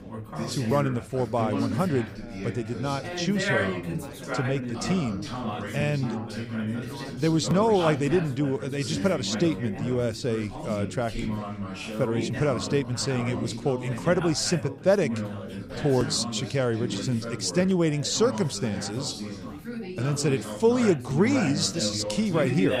to run in the 4x100, but they did not choose her to make the team. And there was no, like, they didn't do, they just put out a statement, the USA uh, track. Federation put out a statement saying it was, quote, incredibly sympathetic towards Shakari Richardson's extenuating circumstances, and then said it fully agrees, this is key right here,